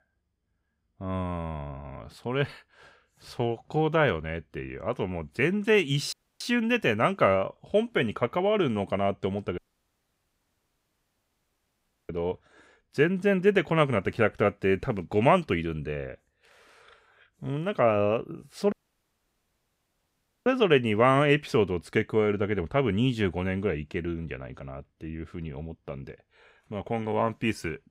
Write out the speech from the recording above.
、うーん、それ、そこだよねっていう。あともう全然一瞬出てなんか本編に関わるのかなって思ったけど、全然出てこなくなったキャラクターって多分5万といるんで、なんか、それぞれにワンエピソードを付け加えるだけでも多分25年ぐらいいけるんじゃないかなっていうふうに思ったんで、まあ、今後ワンピース